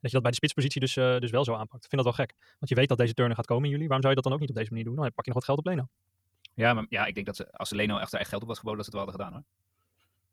Dat je dat bij de spitspositie dus, uh, dus wel zo aanpakt. Ik vind dat wel gek. Want je weet dat deze turnen gaat komen in juli. Waarom zou je dat dan ook niet op deze manier doen? Dan pak je nog wat geld op leno? Ja, maar ja, ik denk dat ze... Als leno echt, daar echt geld op was geboden, dat ze het wel hadden gedaan, hoor. Nou, we ik